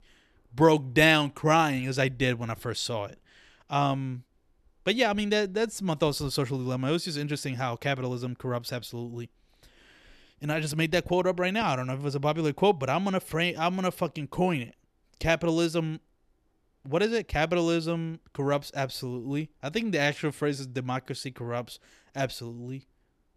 broke down crying as I did when I first saw it. Um, but yeah, I mean that that's my thoughts on the social dilemma. It was just interesting how capitalism corrupts absolutely. And I just made that quote up right now. I don't know if it was a popular quote, but I'm gonna frame. I'm gonna fucking coin it. Capitalism what is it capitalism corrupts absolutely i think the actual phrase is democracy corrupts absolutely